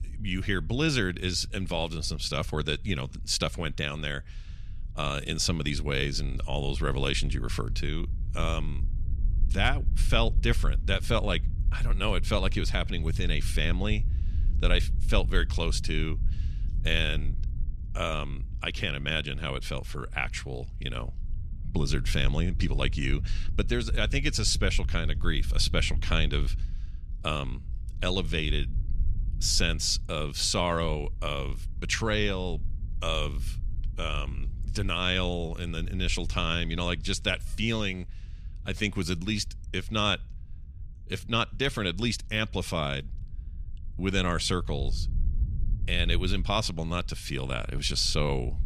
you hear Blizzard is involved in some stuff, or that you know stuff went down there uh, in some of these ways, and all those revelations you referred to, um that felt different. That felt like I don't know. It felt like it was happening within a family that I felt very close to, and um i can't imagine how it felt for actual you know blizzard family and people like you but there's i think it's a special kind of grief a special kind of um elevated sense of sorrow of betrayal of um denial in the initial time you know like just that feeling i think was at least if not if not different at least amplified within our circles and it was impossible not to feel that. It was just so,